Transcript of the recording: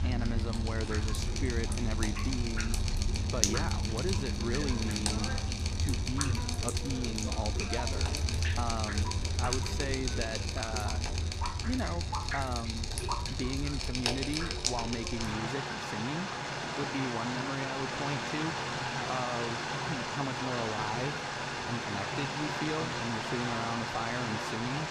animism where there's a spirit in every being but yeah what does it really mean to be a being altogether um i would say that uh you know um being in community while making music and singing would be one memory i would point to of how much more alive and connected you feel when you're sitting around a fire and singing,